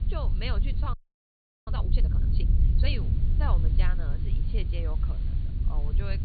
就没有去创造无限的可能性。所以。在我们家呢，是一切皆有可能的哦。我就会